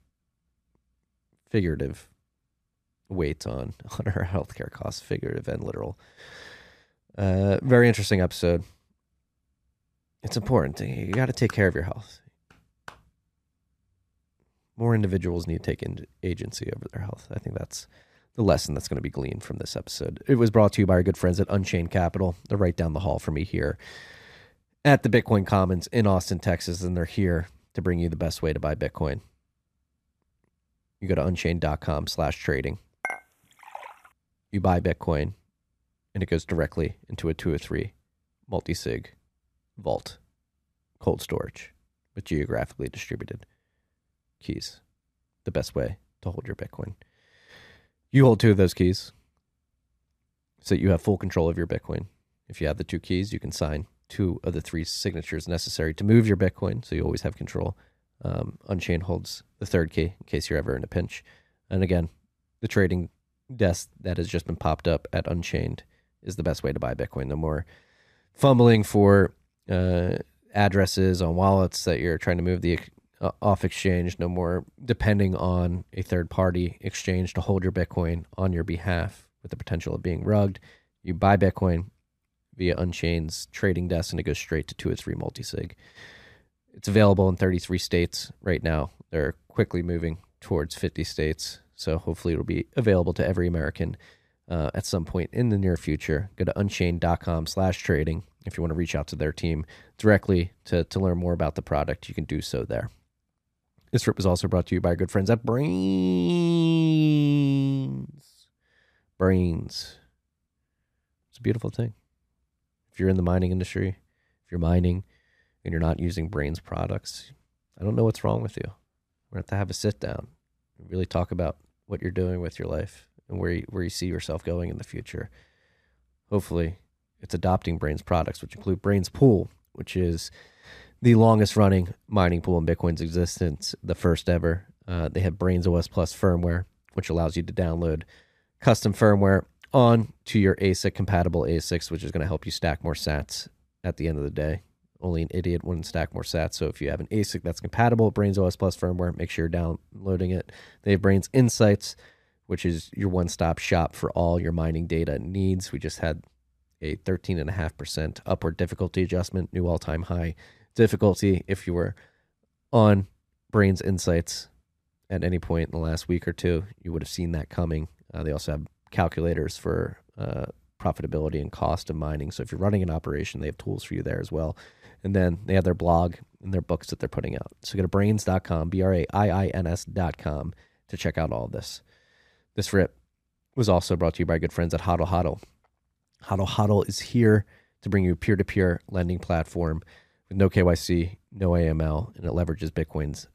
figurative weight on on our healthcare costs, figurative and literal. Uh, very interesting episode. It's important. You got to take care of your health. More individuals need to take in agency over their health. I think that's the lesson that's going to be gleaned from this episode. It was brought to you by our good friends at Unchained Capital. They're right down the hall from me here at the Bitcoin Commons in Austin, Texas. And they're here to bring you the best way to buy Bitcoin. You go to slash trading, you buy Bitcoin, and it goes directly into a two or three multi sig. Vault cold storage with geographically distributed keys. The best way to hold your Bitcoin. You hold two of those keys so that you have full control of your Bitcoin. If you have the two keys, you can sign two of the three signatures necessary to move your Bitcoin so you always have control. Um, Unchained holds the third key in case you're ever in a pinch. And again, the trading desk that has just been popped up at Unchained is the best way to buy Bitcoin. The more fumbling for uh, addresses on wallets that you're trying to move the uh, off exchange. No more depending on a third party exchange to hold your Bitcoin on your behalf with the potential of being rugged. You buy Bitcoin via Unchained's trading desk and it goes straight to two or three multisig. It's available in 33 states right now. They're quickly moving towards 50 states, so hopefully it'll be available to every American. Uh, at some point in the near future, go to unchained.com slash trading. If you want to reach out to their team directly to, to learn more about the product, you can do so there. This rip was also brought to you by our good friends at Brains. Brains. It's a beautiful thing. If you're in the mining industry, if you're mining and you're not using Brains products, I don't know what's wrong with you. We're going to have to have a sit down and really talk about what you're doing with your life and where you, where you see yourself going in the future. Hopefully, it's adopting Brains products, which include Brains Pool, which is the longest running mining pool in Bitcoin's existence, the first ever. Uh, they have Brains OS Plus firmware, which allows you to download custom firmware on to your ASIC, compatible ASICs, which is gonna help you stack more sats at the end of the day. Only an idiot wouldn't stack more sats, so if you have an ASIC that's compatible with Brains OS Plus firmware, make sure you're downloading it. They have Brains Insights, which is your one-stop shop for all your mining data needs. We just had a 13.5% upward difficulty adjustment, new all-time high difficulty. If you were on Brains Insights at any point in the last week or two, you would have seen that coming. Uh, they also have calculators for uh, profitability and cost of mining. So if you're running an operation, they have tools for you there as well. And then they have their blog and their books that they're putting out. So go to Brains.com, B-R-A-I-I-N-S.com to check out all of this. This rip was also brought to you by good friends at Huddle Huddle. Hoddle Hoddle is here to bring you a peer to peer lending platform with no KYC, no AML, and it leverages Bitcoin's